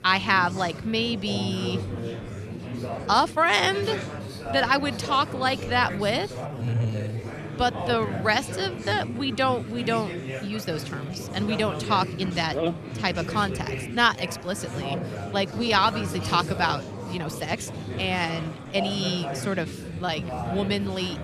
i have like maybe a friend that i would talk like that with mm-hmm. but the rest of the we don't we don't use those terms and we don't talk in that really? type of context not explicitly like we obviously talk about you know sex mm-hmm. and any sort of like womanly